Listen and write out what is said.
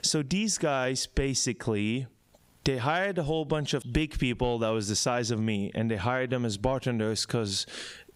So these guys basically. They hired a whole bunch of big people that was the size of me, and they hired them as bartenders because